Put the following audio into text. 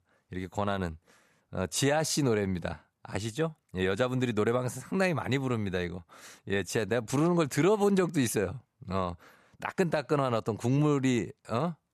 이렇게 권하는 어 지아 씨 노래입니다. 아시죠 예, 여자분들이 노래방에서 상당히 많이 부릅니다 이거 예 제가 내가 부르는 걸 들어본 적도 있어요 어~ 따끈따끈한 어떤 국물이 어~